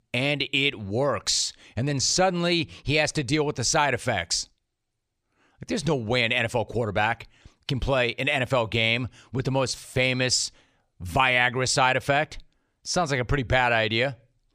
and it works. And then suddenly he has to deal with the side effects. Like there's no way an NFL quarterback can play an NFL game with the most famous Viagra side effect. Sounds like a pretty bad idea.